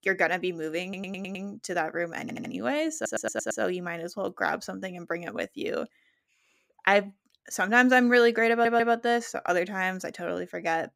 you're gonna be moving to that room anyway so you might as well grab something and bring it with you i've Sometimes I'm really great about this, so other times I totally forget,